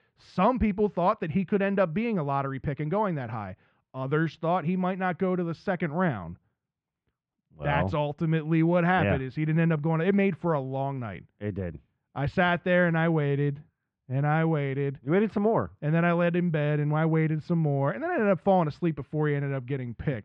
Some people thought that he could end up being a lottery pick and going that high. Others thought he might not go to the second round. Well, That's ultimately what happened yeah. is he didn't end up going it made for a long night. It did. I sat there and I waited and I waited. You waited some more, and then I led in bed, and I waited some more, and then I ended up falling asleep before he ended up getting